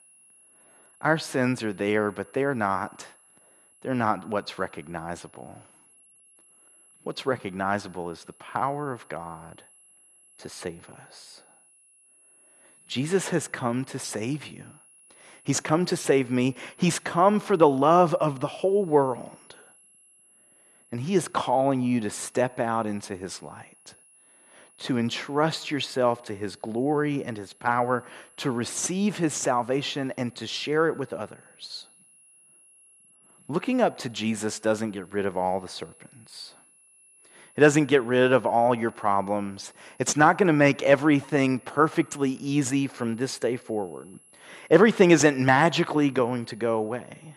Our sins are there but they're not they're not what's recognizable. What's recognizable is the power of God to save us. Jesus has come to save you. He's come to save me. He's come for the love of the whole world. And he is calling you to step out into his light. To entrust yourself to his glory and his power, to receive his salvation and to share it with others. Looking up to Jesus doesn't get rid of all the serpents, it doesn't get rid of all your problems. It's not going to make everything perfectly easy from this day forward. Everything isn't magically going to go away,